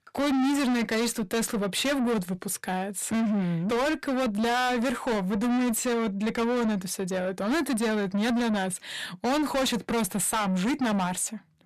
Какое мизерное количество Теслы вообще в год выпускается mm-hmm. только вот для верхов. Вы думаете, вот для кого он это все делает? Он это делает не для нас. Он хочет просто сам жить на Марсе.